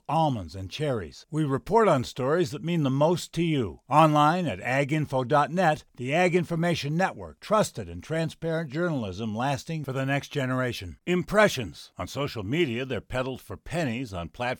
almonds, and cherries. We report on stories that mean the most to you. Online at aginfo.net, the Ag Information Network, trusted and transparent journalism lasting for the next generation. Impressions. On social media, they're peddled. For pennies on